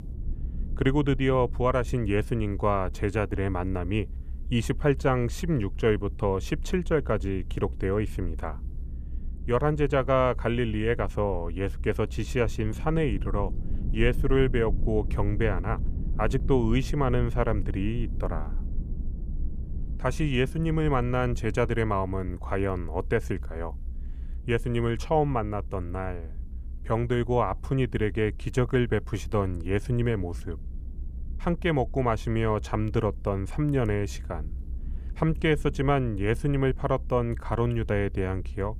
그리고 드디어 부활하신 예수님과 제자들의 만남이 28장 16절부터 17절까지 기록되어 있습니다. 열한 제자가 갈릴리에 가서 예수께서 지시하신 산에 이르러 예수를 배웠고 경배하나 아직도 의심하는 사람들이 있더라. 다시 예수님을 만난 제자들의 마음은 과연 어땠을까요? 예수님을 처음 만났던 날 병들고 아픈 이들에게 기적을 베푸시던 예수님의 모습 함께 먹고 마시며 잠들었던 3년의 시간 함께 했었지만 예수님을 팔았던 가론 유다에 대한 기억